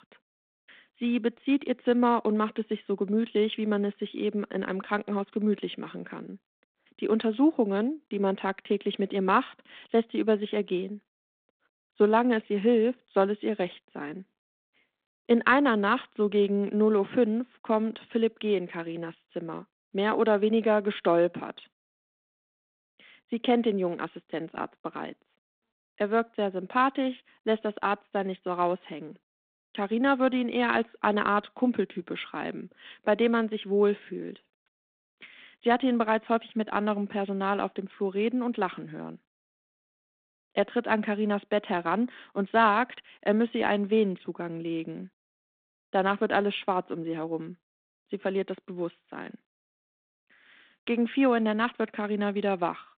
Sie bezieht ihr Zimmer und macht es sich so gemütlich, wie man es sich eben in einem Krankenhaus gemütlich machen kann. Die Untersuchungen, die man tagtäglich mit ihr macht, lässt sie über sich ergehen. Solange es ihr hilft, soll es ihr recht sein. In einer Nacht so gegen 0:05 kommt Philipp G. in Karinas Zimmer, mehr oder weniger gestolpert. Sie kennt den jungen Assistenzarzt bereits. Er wirkt sehr sympathisch, lässt das Arzt da nicht so raushängen. Carina würde ihn eher als eine Art Kumpeltyp beschreiben, bei dem man sich wohlfühlt. Sie hatte ihn bereits häufig mit anderem Personal auf dem Flur reden und lachen hören. Er tritt an Carinas Bett heran und sagt, er müsse ihr einen Venenzugang legen. Danach wird alles schwarz um sie herum. Sie verliert das Bewusstsein. Gegen vier Uhr in der Nacht wird Carina wieder wach.